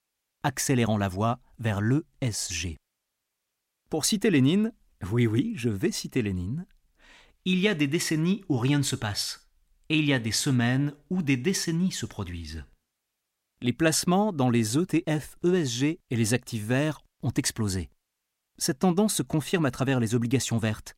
accélérant la voie vers l'ESG. Pour citer Lénine, oui oui, je vais citer Lénine, il y a des décennies où rien ne se passe. Et il y a des semaines ou des décennies se produisent. Les placements dans les ETF-ESG et les actifs verts ont explosé. Cette tendance se confirme à travers les obligations vertes,